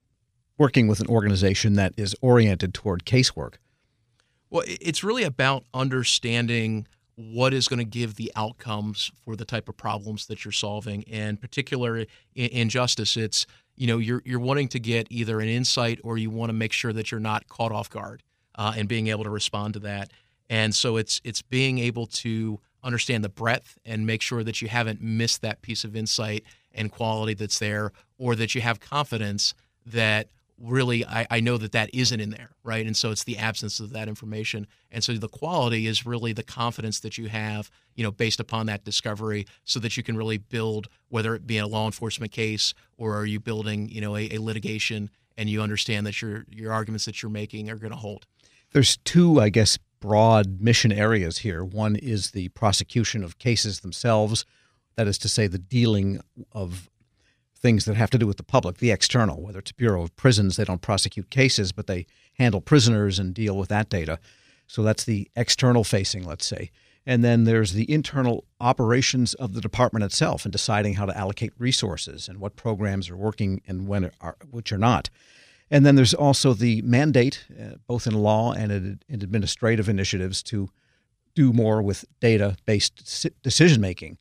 working with an organization that is oriented toward casework? Well, it's really about understanding what is going to give the outcomes for the type of problems that you're solving, and particularly in justice, it's you know you're you're wanting to get either an insight or you want to make sure that you're not caught off guard and uh, being able to respond to that, and so it's it's being able to understand the breadth and make sure that you haven't missed that piece of insight and quality that's there, or that you have confidence that. Really, I, I know that that isn't in there, right? And so it's the absence of that information. And so the quality is really the confidence that you have, you know, based upon that discovery, so that you can really build whether it be a law enforcement case or are you building, you know, a, a litigation and you understand that your, your arguments that you're making are going to hold. There's two, I guess, broad mission areas here. One is the prosecution of cases themselves, that is to say, the dealing of Things that have to do with the public, the external, whether it's a Bureau of Prisons, they don't prosecute cases, but they handle prisoners and deal with that data. So that's the external facing, let's say. And then there's the internal operations of the department itself and deciding how to allocate resources and what programs are working and when are which are not. And then there's also the mandate, uh, both in law and in administrative initiatives, to do more with data-based decision making.